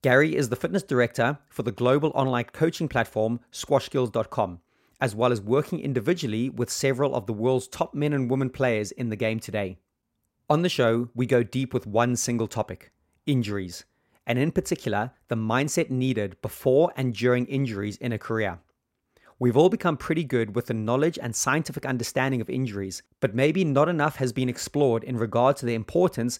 Gary is the fitness director for the global online coaching platform squashskills.com as well as working individually with several of the world's top men and women players in the game today. On the show we go deep with one single topic, injuries. And in particular, the mindset needed before and during injuries in a career. We've all become pretty good with the knowledge and scientific understanding of injuries, but maybe not enough has been explored in regard to the importance